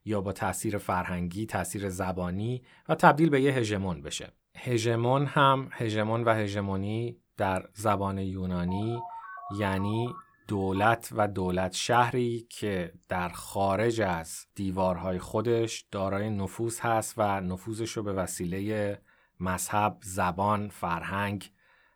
یا با تاثیر فرهنگی تاثیر زبانی و تبدیل به یه هژمون بشه هژمون هم هژمون و هژمونی در زبان یونانی یعنی دولت و دولت شهری که در خارج از دیوارهای خودش دارای نفوذ هست و نفوذش رو به وسیله مذهب، زبان، فرهنگ